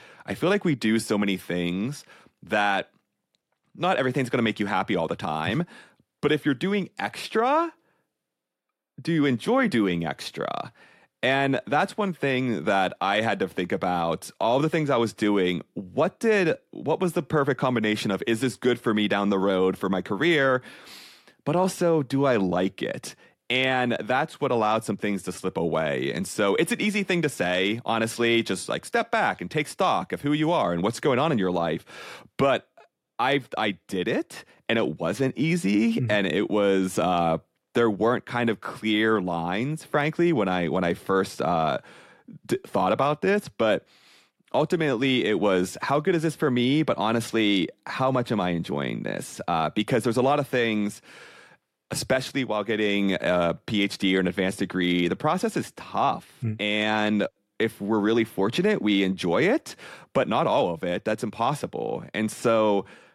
i feel like we do so many things that not everything's going to make you happy all the time but if you're doing extra do you enjoy doing extra and that's one thing that i had to think about all the things i was doing what did what was the perfect combination of is this good for me down the road for my career but also do i like it and that's what allowed some things to slip away. And so, it's an easy thing to say, honestly, just like step back and take stock of who you are and what's going on in your life. But I I did it and it wasn't easy mm-hmm. and it was uh there weren't kind of clear lines frankly when I when I first uh d- thought about this, but ultimately it was how good is this for me, but honestly, how much am I enjoying this? Uh because there's a lot of things Especially while getting a PhD or an advanced degree, the process is tough. Mm-hmm. And if we're really fortunate, we enjoy it, but not all of it. That's impossible. And so